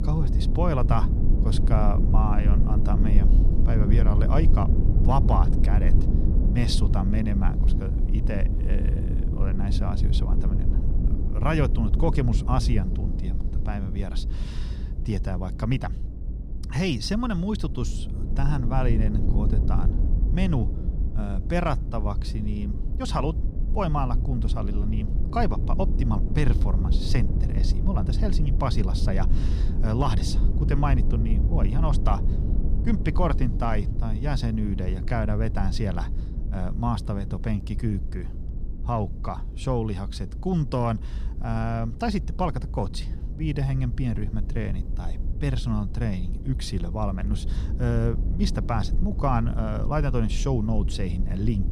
kauheasti spoilata, koska mä aion antaa meidän päivän vieralle aika vapaat kädet messuta menemään, koska itse olen näissä asioissa vain tämmöinen rajoittunut kokemusasiantuntija, mutta päivän vieras tietää vaikka mitä. Hei, semmoinen muistutus tähän välinen, kun otetaan menu ää, perattavaksi, niin jos haluat voimaalla kuntosalilla, niin kaivappa Optimal Performance Center esiin. Me ollaan tässä Helsingin Pasilassa ja äh, Lahdessa. Kuten mainittu, niin voi ihan ostaa kymppikortin tai, tai jäsenyyden ja käydä vetään siellä äh, maastaveto, penkki, kyykky, haukka, showlihakset kuntoon. Äh, tai sitten palkata kootsi, viiden hengen pienryhmätreenit tai personal training, yksilövalmennus. Äh, mistä pääset mukaan? Äh, laitan tuonne show notesihin ja